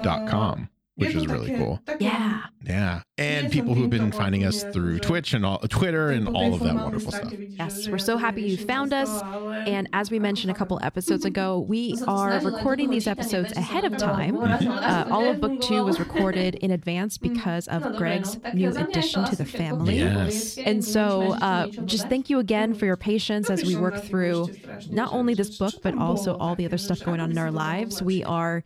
Which is really cool. Yeah. Yeah. And people who have been finding us through Twitch and all, Twitter and all of that wonderful stuff. Yes. We're so happy you found us. And as we mentioned a couple episodes ago, we are recording these episodes ahead of time. Mm-hmm. Uh, all of book two was recorded in advance because of Greg's. New addition to the family. Yes. And so uh, just thank you again for your patience as we work through not only this book, but also all the other stuff going on in our lives. We are